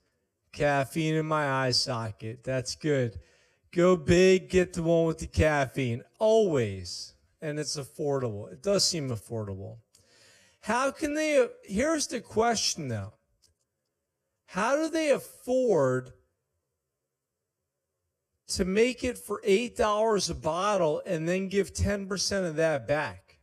caffeine in my eye socket that's good go big get the one with the caffeine always and it's affordable it does seem affordable how can they here's the question though how do they afford to make it for $8 a bottle and then give 10% of that back